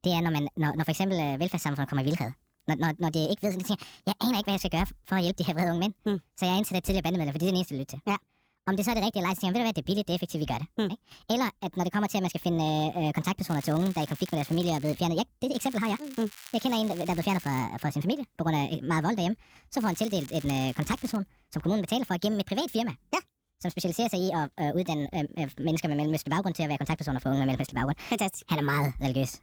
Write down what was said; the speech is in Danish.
det er, når man når, når for eksempel øh, velfærdssamfundet kommer i når, når Når de ikke ved sådan det tænker, jeg aner ikke, hvad jeg skal gøre for, for at hjælpe de her vrede unge mænd. Mm. Så jeg aner, det er tidligere bandemedlem, fordi det er det eneste, de vil lytte til. Ja. Om det så er det rigtige at lege, så tænker det være, det er billigt, det er effektivt, at vi gør det. Mm. Okay? Eller at når det kommer til, at man skal finde øh, øh, kontaktpersoner til unge, der er i konflikt med deres familie og er blevet fjernet. Ja, det eksempel har jeg. Mm. Jeg kender en, der er blevet fjernet fra, fra sin familie på grund af meget vold derhjemme. Så får han tildelt en øh, kontaktperson, som kommunen betaler for at et privat firma. Ja. Som specialiserer sig i at øh, uddanne øh, mennesker med mellemøstlig baggrund til at være kontaktpersoner for unge med mellemøstlig baggrund. Fantastisk. Han er meget religiøs,